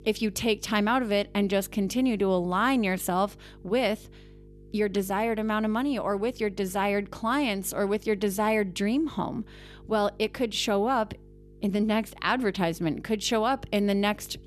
if you take time out of it and just continue to align yourself with? Your desired amount of money, or with your desired clients, or with your desired dream home. Well, it could show up in the next advertisement, could show up in the next